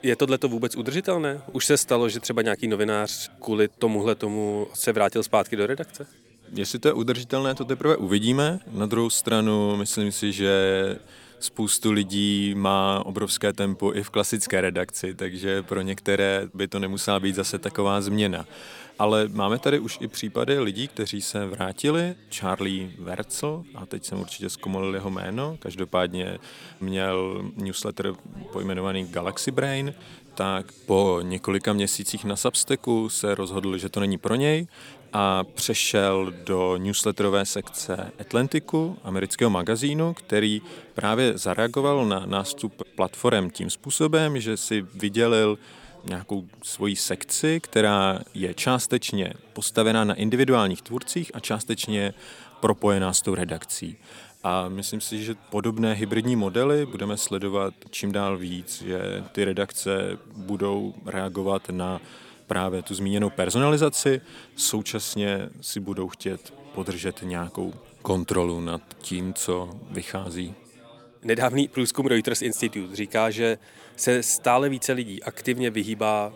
Je tohle to vůbec udržitelné? Už se stalo, že třeba nějaký novinář kvůli tomuhle tomu se vrátil zpátky do redakce? Jestli to je udržitelné, to teprve uvidíme. Na druhou stranu, myslím si, že spoustu lidí má obrovské tempo i v klasické redakci, takže pro některé by to nemusela být zase taková změna. Ale máme tady už i případy lidí, kteří se vrátili. Charlie Wertzl, a teď jsem určitě zkomolil jeho jméno, každopádně měl newsletter pojmenovaný Galaxy Brain, tak po několika měsících na Substacku se rozhodl, že to není pro něj a přešel do newsletterové sekce Atlantiku, amerického magazínu, který právě zareagoval na nástup platform tím způsobem, že si vydělil nějakou svoji sekci, která je částečně postavená na individuálních tvůrcích a částečně propojená s tou redakcí. A myslím si, že podobné hybridní modely budeme sledovat čím dál víc, že ty redakce budou reagovat na právě tu zmíněnou personalizaci, současně si budou chtět podržet nějakou kontrolu nad tím, co vychází Nedávný průzkum Reuters Institute říká, že se stále více lidí aktivně vyhýbá